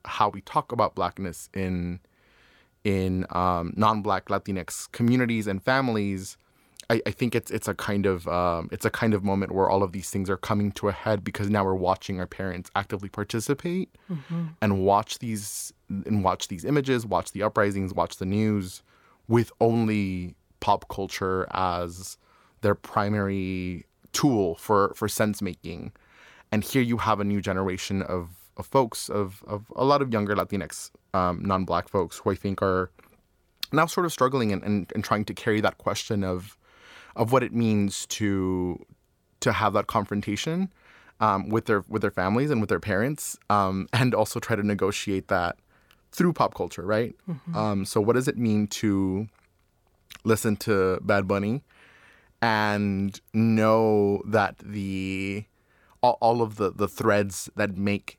how we talk about blackness in, in um, non-black Latinx communities and families. I, I think it's it's a kind of um, it's a kind of moment where all of these things are coming to a head because now we're watching our parents actively participate mm-hmm. and watch these and watch these images, watch the uprisings, watch the news, with only pop culture as their primary tool for for sense making. And here you have a new generation of, of folks, of, of a lot of younger Latinx, um, non-black folks, who I think are now sort of struggling and trying to carry that question of of what it means to to have that confrontation um, with their with their families and with their parents, um, and also try to negotiate that through pop culture, right? Mm-hmm. Um, so what does it mean to listen to Bad Bunny and know that the all of the, the threads that make